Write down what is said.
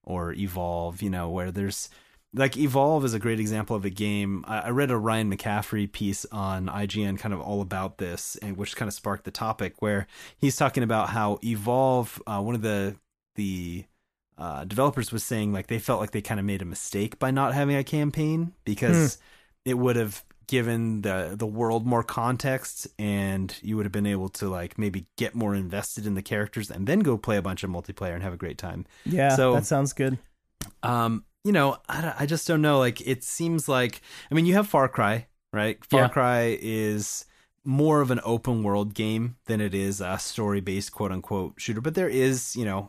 Or evolve you know where there's like evolve is a great example of a game I, I read a Ryan McCaffrey piece on IGN kind of all about this and which kind of sparked the topic where he's talking about how evolve uh, one of the the uh, developers was saying like they felt like they kind of made a mistake by not having a campaign because hmm. it would have given the, the world more context and you would have been able to like, maybe get more invested in the characters and then go play a bunch of multiplayer and have a great time. Yeah. So, that sounds good. Um, You know, I, I just don't know. Like, it seems like, I mean, you have far cry, right? Far yeah. cry is more of an open world game than it is a story based quote unquote shooter. But there is, you know,